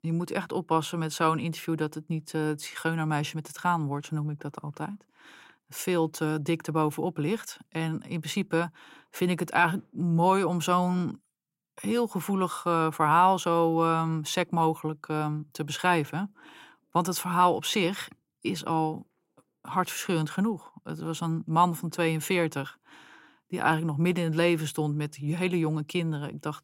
Uh, je moet echt oppassen met zo'n interview dat het niet uh, het zigeunermeisje met het graan wordt, zo noem ik dat altijd. Veel te dik erbovenop ligt. En in principe vind ik het eigenlijk mooi om zo'n heel gevoelig uh, verhaal zo uh, sec mogelijk uh, te beschrijven. Want het verhaal op zich is al hartverscheurend genoeg. Het was een man van 42 die eigenlijk nog midden in het leven stond met hele jonge kinderen. Ik dacht